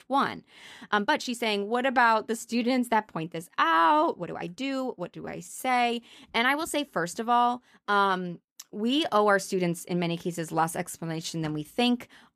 one. Um, but she's saying, What about the students that point this out? What do I do? What do I say? And I will say, first of all, um, we owe our students in many cases less explanation than we think